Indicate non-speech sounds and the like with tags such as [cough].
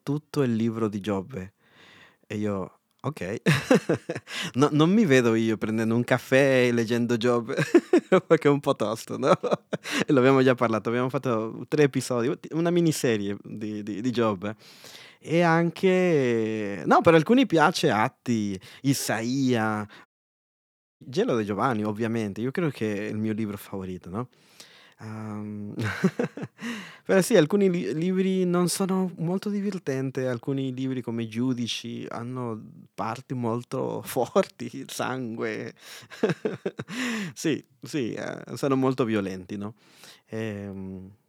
tutto il libro di Giobbe. E io... Ok, no, non mi vedo io prendendo un caffè e leggendo Job, perché è un po' tosto, no? E l'abbiamo già parlato, abbiamo fatto tre episodi, una miniserie di, di, di Job E anche, no, per alcuni piace Atti, Isaia, Gelo dei Giovanni, ovviamente, io credo che è il mio libro favorito, no? però um. [ride] sì alcuni li- libri non sono molto divertenti alcuni libri come giudici hanno parti molto forti sangue [ride] sì sì eh, sono molto violenti no? e, um.